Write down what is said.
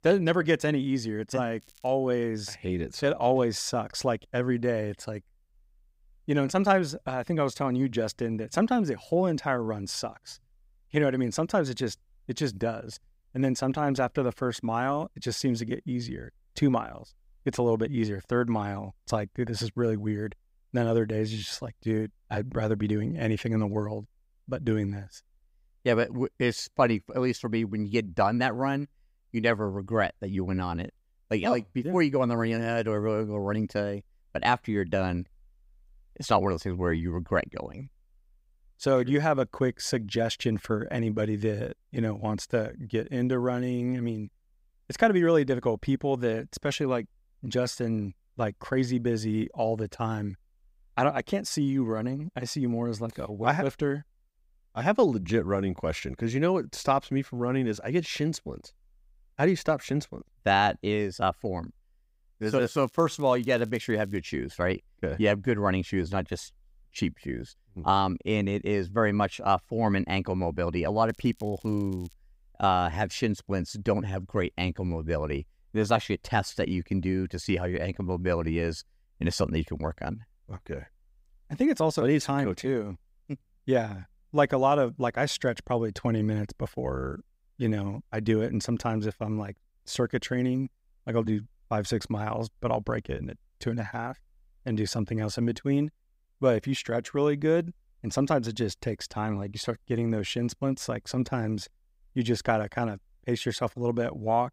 It never gets any easier. It's like always I hate it. It always sucks. Like every day, it's like, you know. And sometimes uh, I think I was telling you, Justin, that sometimes the whole entire run sucks. You know what I mean? Sometimes it just it just does. And then sometimes after the first mile, it just seems to get easier. Two miles. It's a little bit easier third mile. It's like, dude, this is really weird. And then other days you're just like, dude, I'd rather be doing anything in the world, but doing this. Yeah, but it's funny, at least for me, when you get done that run, you never regret that you went on it. Like, oh, like before yeah. you go on the run or go running today, but after you're done, it's not one of those things where you regret going. So, do you have a quick suggestion for anybody that you know wants to get into running? I mean, it's got to be really difficult. People that, especially like justin like crazy busy all the time i don't i can't see you running i see you more as like a weightlifter. I, I have a legit running question because you know what stops me from running is i get shin splints how do you stop shin splints that is a form is so, a, so first of all you gotta make sure you have good shoes right okay. you have good running shoes not just cheap shoes mm-hmm. um, and it is very much a form and ankle mobility a lot of people who uh, have shin splints don't have great ankle mobility there's actually a test that you can do to see how your ankle mobility is and it's something that you can work on okay i think it's also so it is high too to. yeah like a lot of like i stretch probably 20 minutes before you know i do it and sometimes if i'm like circuit training like i'll do five six miles but i'll break it in two and a half and do something else in between but if you stretch really good and sometimes it just takes time like you start getting those shin splints like sometimes you just gotta kind of pace yourself a little bit